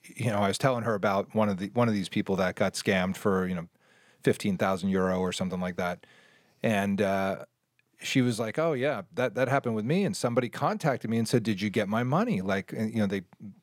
uh, you know I was telling her about one of the one of these people that got scammed for you know fifteen thousand euro or something like that, and. Uh, she was like, "Oh yeah, that that happened with me." And somebody contacted me and said, "Did you get my money?" Like, and, you know, they